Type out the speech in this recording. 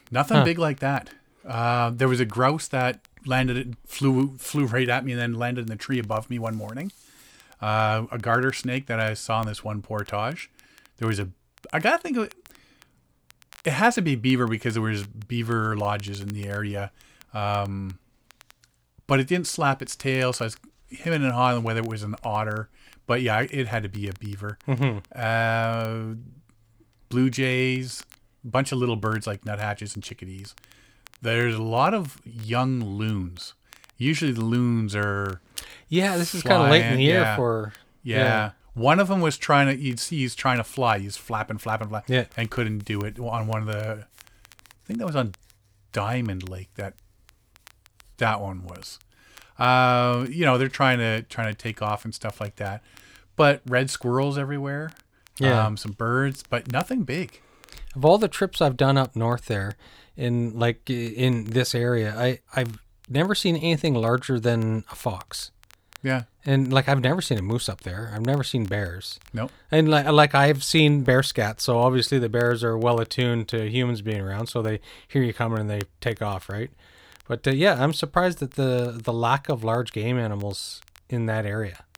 nothing huh. big like that. Uh, there was a grouse that landed, it flew, flew right at me and then landed in the tree above me one morning. Uh, a garter snake that I saw in this one portage. There was a... I got to think of it. It has to be beaver because there was beaver lodges in the area. Um, but it didn't slap its tail. So I was him and hawing whether it was an otter. But yeah, it had to be a beaver. Mm-hmm. Uh, blue jays. a Bunch of little birds like nuthatches and chickadees. There's a lot of young loons. Usually the loons are... Yeah, this is flying. kind of late in the yeah. year for. Yeah. yeah, one of them was trying to. You'd see he's trying to fly. He's flapping, flapping, flapping, yeah. and couldn't do it on one of the. I think that was on Diamond Lake. That. That one was, uh, you know, they're trying to trying to take off and stuff like that, but red squirrels everywhere. Yeah, um, some birds, but nothing big. Of all the trips I've done up north, there, in like in this area, I I've never seen anything larger than a fox. Yeah, and like I've never seen a moose up there. I've never seen bears. No, nope. and like, like I've seen bear scats. so obviously the bears are well attuned to humans being around. So they hear you coming and they take off, right? But uh, yeah, I'm surprised at the the lack of large game animals in that area.